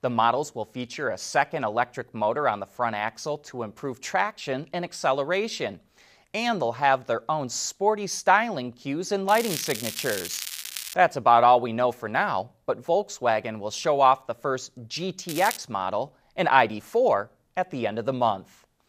The models will feature a second electric motor on the front axle to improve traction and acceleration. And they'll have their own sporty styling cues and lighting signatures. That's about all we know for now, but Volkswagen will show off the first GTX model, an ID4, at the end of the month.